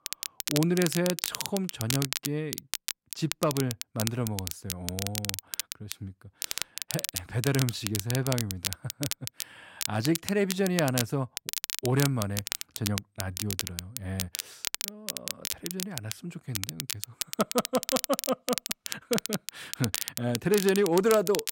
오늘에서 야 처음 저녁에 집밥을 만들어 먹었어요. 네. 오, 그러십니까? 배달음식에서 해방입니다. 아직 텔레비전이 안 와서 오랜만에 저녁 라디오 들어요. 예. 어, 레비전이안 왔으면 좋겠는데요, 계속. 텔레비전이 예, 오더라도